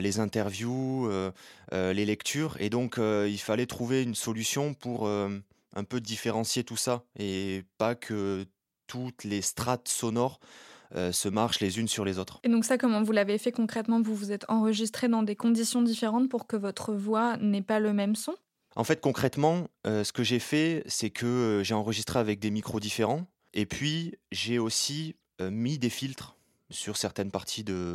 les interviews, les lectures. Et donc, il fallait trouver une solution pour un peu différencier tout ça, et pas que toutes les strates sonores se marchent les unes sur les autres. Et donc ça, comment vous l'avez fait concrètement Vous vous êtes enregistré dans des conditions différentes pour que votre voix n'ait pas le même son En fait, concrètement, ce que j'ai fait, c'est que j'ai enregistré avec des micros différents, et puis j'ai aussi mis des filtres sur certaines parties de,